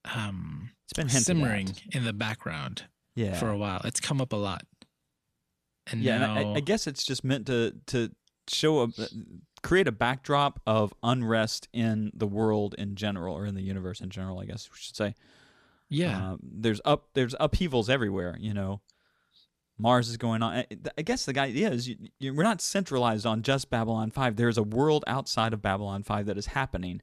it's been simmering about. in the background yeah. for a while. It's come up a lot, and yeah, now... I, I guess it's just meant to to show a create a backdrop of unrest in the world in general or in the universe in general. I guess we should say, yeah, uh, there's up there's upheavals everywhere, you know. Mars is going on. I guess the idea is you, you, we're not centralized on just Babylon Five. There is a world outside of Babylon Five that is happening